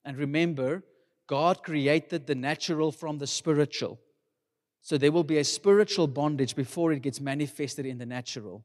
And remember, God created the natural from the spiritual. So there will be a spiritual bondage before it gets manifested in the natural.